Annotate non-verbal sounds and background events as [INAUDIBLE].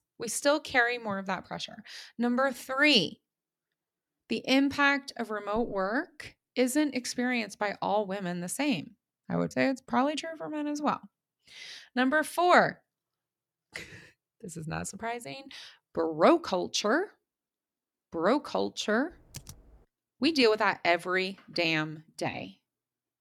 We still carry more of that pressure. Number three, the impact of remote work isn't experienced by all women the same. I would say it's probably true for men as well. Number four, [LAUGHS] this is not surprising, bro culture, bro culture, we deal with that every damn day.